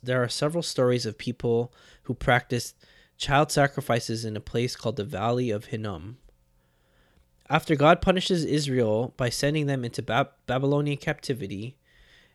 there are several stories of people who practiced child sacrifices in a place called the Valley of Hinnom. After God punishes Israel by sending them into ba- Babylonian captivity,